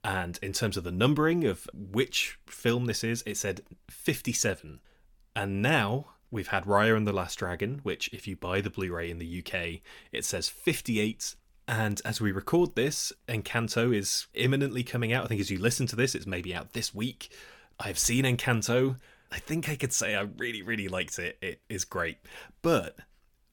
and in terms of the numbering of which film this is, it said fifty-seven. And now we've had Raya and the Last Dragon, which, if you buy the Blu-ray in the UK, it says fifty-eight. And as we record this, Encanto is imminently coming out. I think as you listen to this, it's maybe out this week. I've seen Encanto. I think I could say I really, really liked it. It is great. But